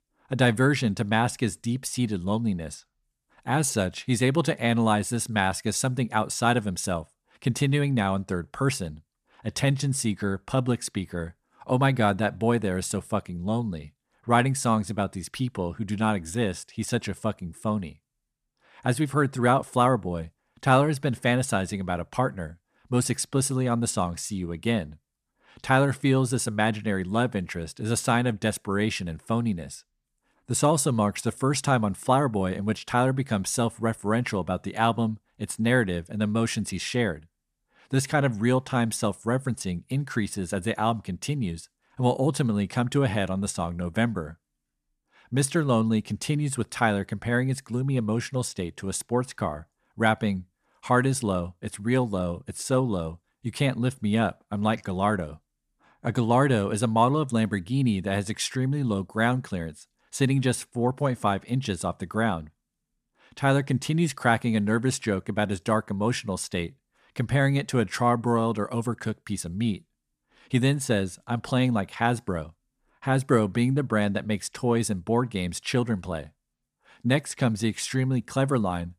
A diversion to mask his deep seated loneliness. As such, he's able to analyze this mask as something outside of himself, continuing now in third person. Attention seeker, public speaker, oh my god, that boy there is so fucking lonely, writing songs about these people who do not exist, he's such a fucking phony. As we've heard throughout Flower Boy, Tyler has been fantasizing about a partner, most explicitly on the song See You Again. Tyler feels this imaginary love interest is a sign of desperation and phoniness. This also marks the first time on Flower Boy in which Tyler becomes self referential about the album, its narrative, and the emotions he shared. This kind of real time self referencing increases as the album continues and will ultimately come to a head on the song November. Mr. Lonely continues with Tyler comparing his gloomy emotional state to a sports car, rapping, Heart is low, it's real low, it's so low, you can't lift me up, I'm like Gallardo. A Gallardo is a model of Lamborghini that has extremely low ground clearance sitting just 4.5 inches off the ground. Tyler continues cracking a nervous joke about his dark emotional state, comparing it to a charbroiled or overcooked piece of meat. He then says, "I'm playing like Hasbro." Hasbro being the brand that makes toys and board games children play. Next comes the extremely clever line,